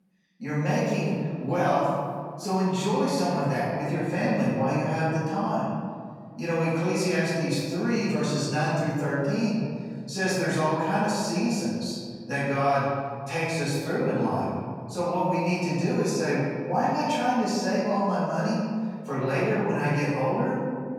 You're making wealth. So, enjoy some of that with your family while you have the time. You know, Ecclesiastes 3, verses 9 through 13, says there's all kinds of seasons that God takes us through in life. So, what we need to do is say, Why am I trying to save all my money for later when I get older?